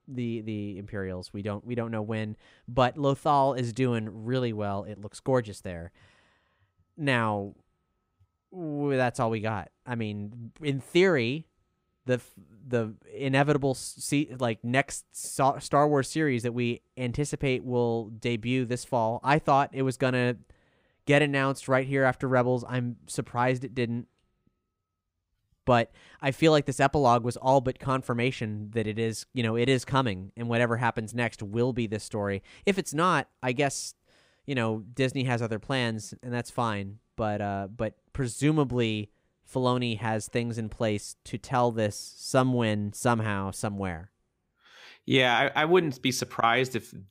the the Imperials. We don't we don't know when, but Lothal is doing really well. It looks gorgeous there. Now that's all we got. I mean, in theory the the inevitable se- like next Star Wars series that we anticipate will debut this fall. I thought it was gonna get announced right here after Rebels. I'm surprised it didn't. But I feel like this epilogue was all but confirmation that it is you know it is coming, and whatever happens next will be this story. If it's not, I guess you know Disney has other plans, and that's fine. But uh but presumably. Felony has things in place to tell this someone, somehow, somewhere. Yeah, I, I wouldn't be surprised if